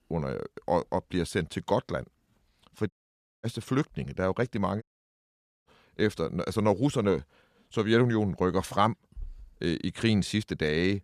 under, og, og bliver sendt til Gotland. Fordi masse flygtninge. Der er jo rigtig mange, efter... Altså, når russerne, Sovjetunionen, rykker frem øh, i krigens sidste dage,